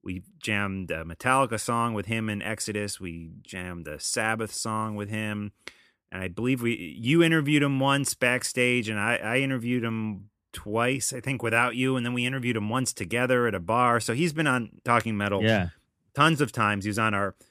We jammed a Metallica song with him in Exodus. We jammed a Sabbath song with him. And I believe we. you interviewed him once backstage, and I, I interviewed him twice, I think, without you. And then we interviewed him once together at a bar. So he's been on Talking Metal yeah. tons of times. He was on our